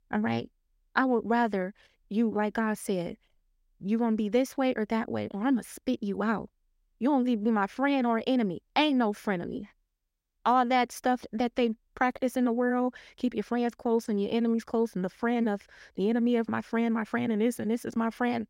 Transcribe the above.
All right? I would rather you, like God said, you will going to be this way or that way, or I'm going to spit you out. you only to be my friend or enemy. Ain't no friend of me. All that stuff that they practice in the world—keep your friends close and your enemies close—and the friend of the enemy of my friend, my friend—and this and this is my friend.